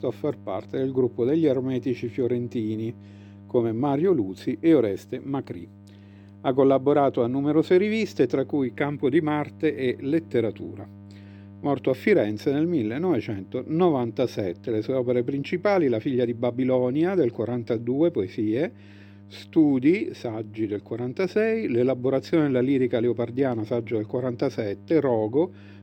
a far parte del gruppo degli ermetici fiorentini, come Mario Luzi e Oreste Macri. Ha collaborato a numerose riviste tra cui Campo di Marte e Letteratura. Morto a Firenze nel 1997, le sue opere principali La figlia di Babilonia del 42, Poesie, Studi, saggi del 1946, l'elaborazione della lirica leopardiana, saggio del 1947, Rogo,